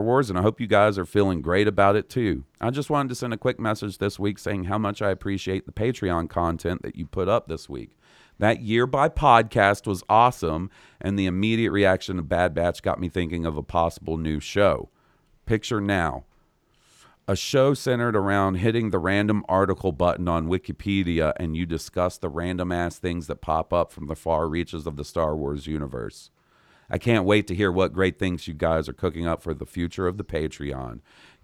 Wars, and I hope you guys are feeling great about it too. I just wanted to send a quick message this week saying how much I appreciate the Patreon content that you put up this week. That year by podcast was awesome, and the immediate reaction of Bad Batch got me thinking of a possible new show. Picture now a show centered around hitting the random article button on Wikipedia, and you discuss the random ass things that pop up from the far reaches of the Star Wars universe. I can't wait to hear what great things you guys are cooking up for the future of the Patreon.